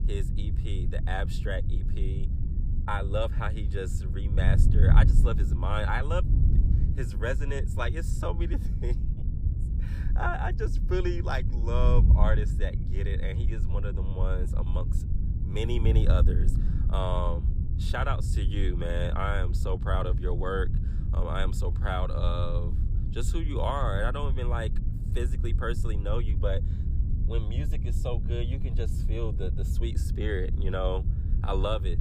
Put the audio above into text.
his EP, the abstract EP. I love how he just remastered. I just love his mind. I love his resonance. Like, it's so many things. I, I just really, like, love artists that get it. And he is one of the ones, amongst many, many others. Um, Shout outs to you, man. I am so proud of your work. Um, I am so proud of just who you are. And I don't even like physically personally know you, but when music is so good, you can just feel the the sweet spirit you know, I love it.